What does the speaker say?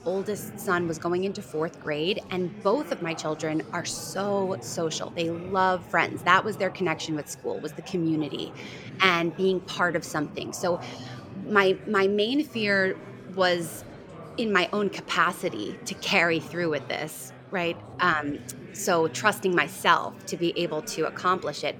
oldest son was going into 4th grade and both of my children are so social. They love friends. That was their connection with school, was the community and being part of something. So my my main fear was in my own capacity to carry through with this, right? Um so trusting myself to be able to accomplish it